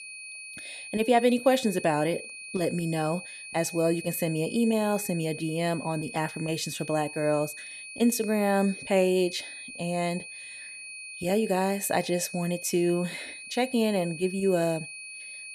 and if you have any questions about it let me know as well you can send me an email send me a dm on the affirmations for black girls instagram page and yeah you guys, I just wanted to check in and give you a,